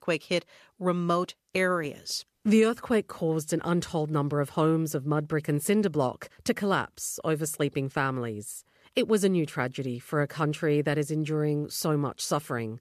hit remote areas. The earthquake caused an untold number of homes of mud brick and cinder block to collapse over sleeping families. It was a new tragedy for a country that is enduring so much suffering,